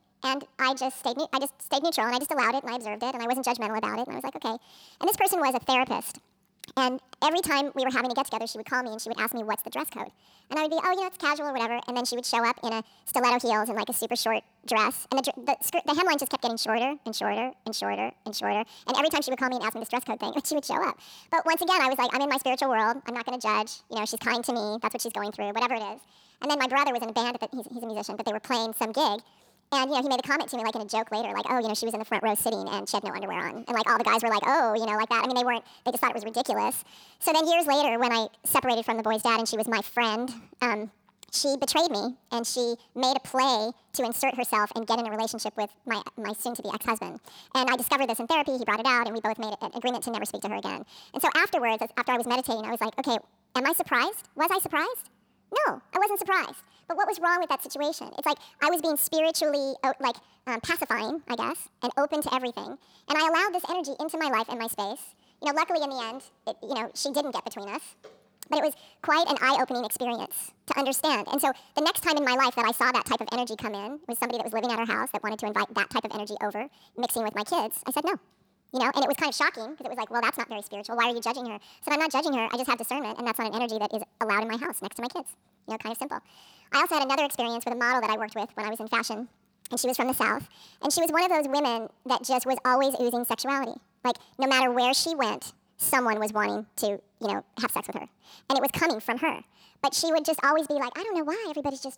and I just, stayed, I just stayed neutral and i just allowed it and i observed it and i wasn't judgmental about it and i was like okay and this person was a therapist and every time we were having a get together she would call me and she would ask me what's the dress code and i would be oh you know it's casual or whatever and then she would show up in a stiletto heels and like a super short dress and the skirt the hemline just kept getting shorter and shorter and shorter and shorter, and every time she would call me and ask me this dress code thing, that she would show up. But once again, I was like, I'm in my spiritual world. I'm not going to judge. You know, she's kind to me. That's what she's going through. Whatever it is. And then my brother was in a band that he's he's a musician. But they were playing some gig. And you know, he made the comment to me, like in a joke later, like, "Oh, you know, she was in the front row sitting, and she had no underwear on," and like all the guys were like, "Oh, you know, like that." I mean, they weren't; they just thought it was ridiculous. So then, years later, when I separated from the boy's dad, and she was my friend, um, she betrayed me, and she made a play to insert herself and get in a relationship with my my soon-to-be ex-husband and i discovered this in therapy he brought it out and we both made an agreement to never speak to her again and so afterwards after i was meditating i was like okay am i surprised was i surprised no i wasn't surprised but what was wrong with that situation it's like i was being spiritually like um, pacifying i guess and open to everything and i allowed this energy into my life and my space you know luckily in the end it you know she didn't get between us but it was quite an eye-opening experience to understand and so the next time in my life that i saw that type of energy come in it was somebody that was living at our house that wanted to invite that type of energy over mixing with my kids i said no you know and it was kind of shocking because it was like well that's not very spiritual why are you judging her I said i'm not judging her i just have discernment and that's not an energy that is allowed in my house next to my kids you know kind of simple i also had another experience with a model that i worked with when i was in fashion and she was from the south and she was one of those women that just was always oozing sexuality like no matter where she went someone was wanting to you know have sex with her and it was coming from her but she would just always be like I don't know why everybody's just